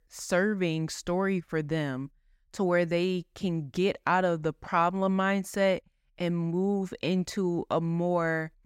serving story for them to where they can get out of the problem mindset and move into a more